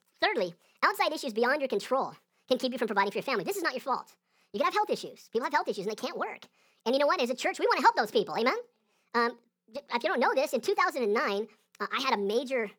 Thirdly, outside issues beyond your control can keep you from providing for your family. This is not your fault. You could have health issues. People have health issues and they can't work. And you know what? As a church, we want to help those people. Amen? Um, if you don't know this, in 2009, uh, I had a major,